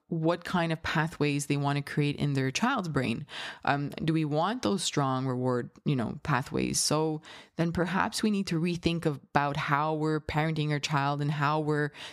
what kind of pathways they want to create in their child's brain um, do we want those strong reward you know pathways so then perhaps we need to rethink about how we're parenting our child and how we're